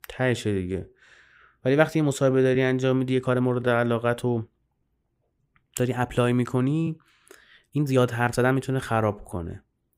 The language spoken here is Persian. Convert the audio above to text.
تایشه دیگه ولی وقتی یه مصاحبه داری انجام میدی یه کار مورد علاقت و داری اپلای میکنی این زیاد حرف زدن میتونه خراب کنه